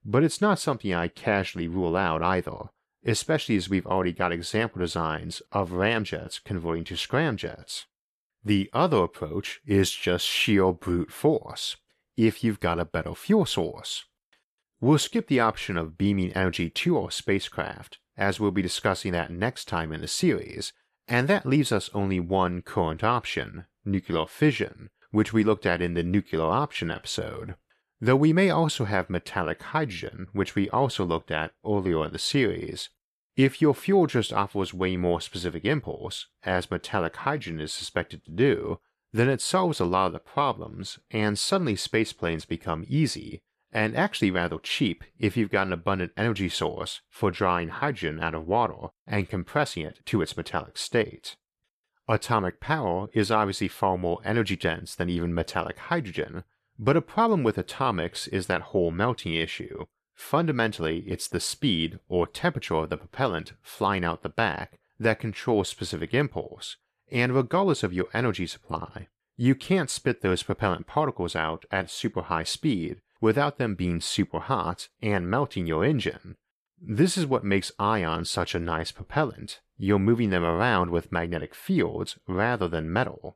but it's not something i casually rule out either especially as we've already got example designs of ramjets converting to scramjets. the other approach is just sheer brute force if you've got a better fuel source we'll skip the option of beaming energy to our spacecraft as we'll be discussing that next time in the series and that leaves us only one current option, nuclear fission, which we looked at in the nuclear option episode. though we may also have metallic hydrogen, which we also looked at earlier in the series. if your fuel just offers way more specific impulse, as metallic hydrogen is suspected to do, then it solves a lot of the problems, and suddenly space planes become easy. And actually, rather cheap if you've got an abundant energy source for drawing hydrogen out of water and compressing it to its metallic state. Atomic power is obviously far more energy dense than even metallic hydrogen, but a problem with atomics is that whole melting issue. Fundamentally, it's the speed or temperature of the propellant flying out the back that controls specific impulse, and regardless of your energy supply, you can't spit those propellant particles out at super high speed without them being super hot and melting your engine. This is what makes ions such a nice propellant, you're moving them around with magnetic fields rather than metal.